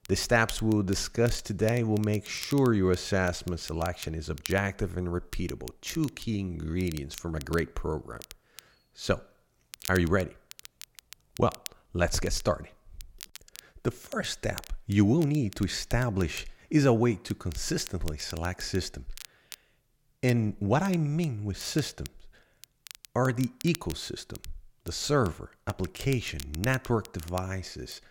The steps we'll discuss today will make sure your assessment selection is objective and repeatable. Two key ingredients from a great program. So are you ready? Well, let's get started. The first step you will need to establish is a way to consistently select system. And what I mean with systems are the ecosystem, the server, application, network devices,